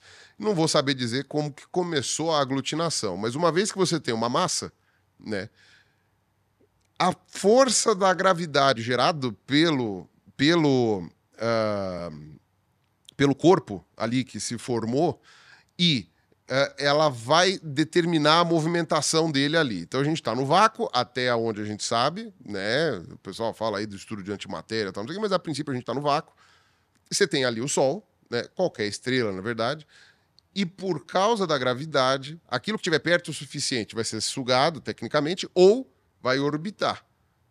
Não vou saber dizer como que começou a aglutinação, mas uma vez que você tem uma massa, né? A força da gravidade gerada pelo pelo, uh, pelo corpo ali que se formou e uh, ela vai determinar a movimentação dele ali. Então a gente está no vácuo, até onde a gente sabe, né o pessoal fala aí do estudo de antimatéria, tal, mas a princípio a gente está no vácuo. Você tem ali o Sol, né? qualquer estrela na verdade, e por causa da gravidade, aquilo que estiver perto o suficiente vai ser sugado, tecnicamente, ou vai orbitar.